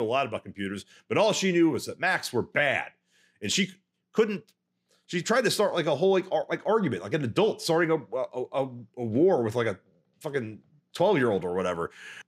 a lot about computers but all she knew was that macs were bad and she couldn't she tried to start like a whole like, ar- like argument like an adult starting a, a, a, a war with like a fucking 12 year old or whatever